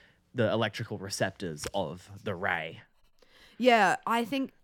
the electrical receptors of the ray yeah i think